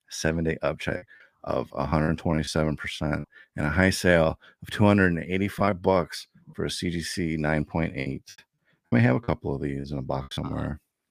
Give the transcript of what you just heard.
seven day upcheck. Of 127% and a high sale of 285 bucks for a CGC 9.8. I may have a couple of these in a box somewhere. Uh,